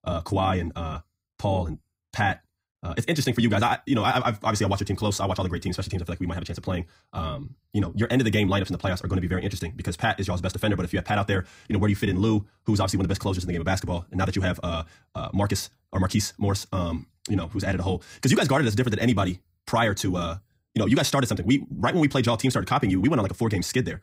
uh, Kawhi and uh, Paul and Pat. Uh, it's interesting for you guys. I, you know, I, I've obviously I watch your team close. I watch all the great teams, especially teams I feel like we might have a chance of playing. Um, you know, your end of the game lineups in the playoffs are going to be very interesting because Pat is y'all's best defender. But if you have Pat out there, you know, where do you fit in, Lou? Who was obviously one of the best closers in the game of basketball, and now that you have uh, uh, Marcus or Marquise Morris, um, you know who's added a whole. Because you guys guarded us different than anybody prior to, uh, you know, you guys started something. We right when we played, y'all team started copying you. We went on like a four game skid there.